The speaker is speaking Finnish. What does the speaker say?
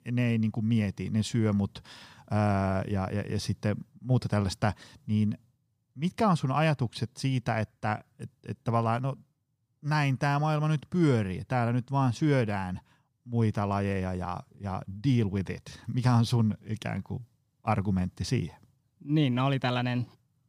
ne ei niin kuin mieti, ne syö mut ää, ja, ja, ja sitten – muuta tällaista, niin mitkä on sun ajatukset siitä, että, että, että tavallaan no näin tämä maailma nyt pyörii, täällä nyt vaan syödään muita lajeja ja, ja deal with it. Mikä on sun ikään kuin argumentti siihen? Niin, no oli tällainen,